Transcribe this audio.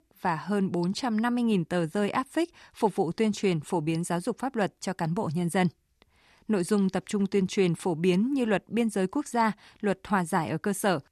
và hơn 450.000 tờ rơi áp phích phục vụ tuyên truyền phổ biến giáo dục pháp luật cho cán bộ nhân dân. Nội dung tập trung tuyên truyền phổ biến như luật biên giới quốc gia, luật hòa giải ở cơ sở,